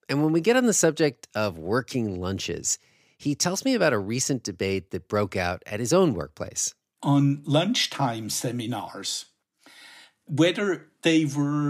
And when we get on the subject of working lunches, he tells me about a recent debate that broke out at his own workplace. On lunchtime seminars, whether they were